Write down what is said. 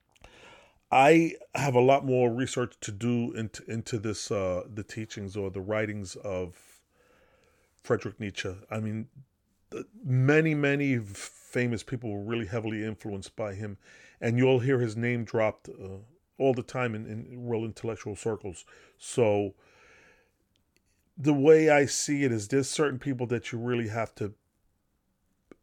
i have a lot more research to do into into this uh the teachings or the writings of frederick nietzsche i mean many many Famous people were really heavily influenced by him, and you'll hear his name dropped uh, all the time in, in real intellectual circles. So the way I see it is there's certain people that you really have to